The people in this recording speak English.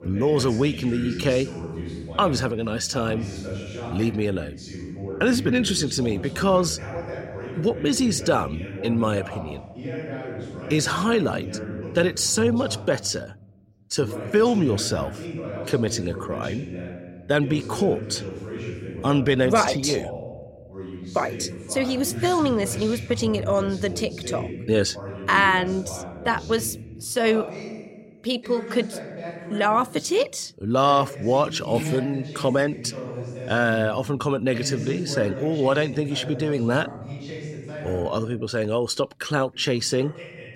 The laws are weak in the UK. I'm just having a nice time. Leave me alone. And this has been interesting to me because what Mizzy's done, in my opinion, is highlight that it's so much better to film yourself committing a crime than be caught unbeknownst right. to you. Right. So he was filming this and he was putting it on the TikTok. Yes. And that was so people could. Laugh at it. Laugh, watch, often comment, uh, often comment negatively, saying, Oh, I don't think you should be doing that. Or other people saying, Oh, stop clout chasing.